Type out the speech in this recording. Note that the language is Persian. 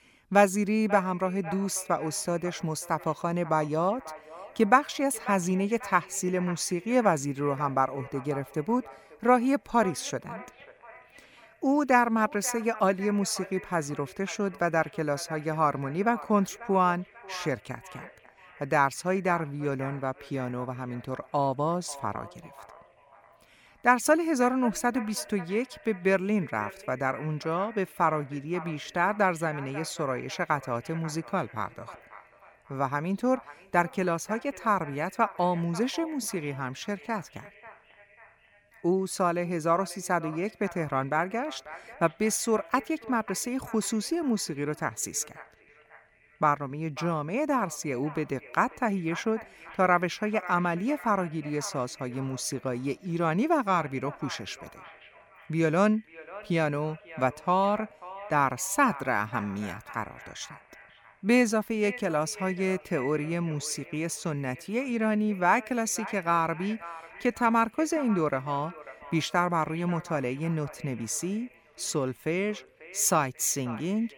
وزیری به همراه دوست و استادش مصطفی خان بیات که بخشی از هزینه تحصیل موسیقی وزیر رو هم بر عهده گرفته بود، راهی پاریس شدند. او در مدرسه عالی موسیقی پذیرفته شد و در کلاس های هارمونی و کنترپوان شرکت کرد و درس در ویولن و پیانو و همینطور آواز فرا گرفت. در سال 1921 به برلین رفت و در اونجا به فراگیری بیشتر در زمینه سرایش قطعات موزیکال پرداخت و همینطور در کلاس های تربیت و آموزش موسیقی هم شرکت کرد. او سال 1301 به تهران برگشت و به سرعت یک مدرسه خصوصی موسیقی را تأسیس کرد. برنامه جامعه درسی او به دقت تهیه شد تا روش های عملی فراگیری سازهای موسیقی ایرانی و غربی را پوشش بده. ویولون، پیانو و تار در صدر اهمیت قرار داشتند. به اضافه کلاس های تئوری موسیقی سنتی ایرانی و کلاسیک غربی که تمرکز این دوره ها بیشتر بر روی مطالعه نوتنویسی، نویسی، سایت سینگینگ